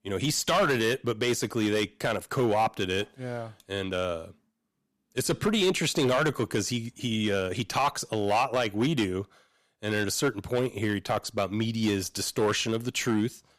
you know he started it but basically they kind of co-opted it yeah and uh it's a pretty interesting article because he he uh, he talks a lot like we do and at a certain point here he talks about media's distortion of the truth